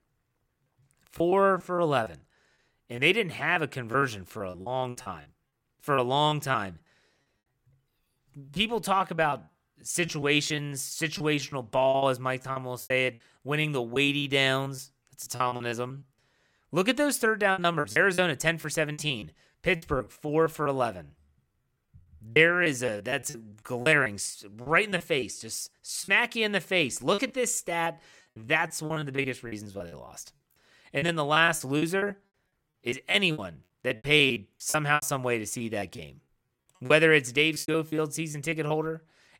4 for 11. And they didn't have a conversion for a long time. For a long time. People talk about situations, situational ball as Mike Tomlin will say it, winning the weighty downs. It's a Tomlinism. Look at those third down numbers: Arizona ten for seventeen, Pittsburgh four for eleven. There is a that's a glaring right in the face, just smack you in the face. Look at this stat; that's one of the biggest reasons why they lost. And then the last loser is anyone that paid somehow, some way to see that game, whether it's Dave Schofield, season ticket holder,